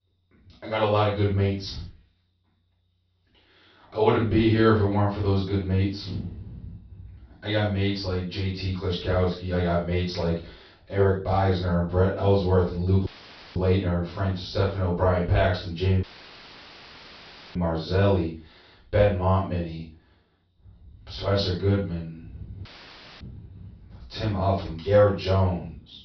I got a lot of good mates. I wouldn't be here if it weren't for those good mates. I got mates like JT Klitschkowski. I got mates like Eric Beisner and Brett Ellsworth and Luke Leitner and Frank DiStefano, Brian Paxton, Jamie Marzelli, Ben Montmini, Spencer Goodman, Tim Huffam, Garrett Jones,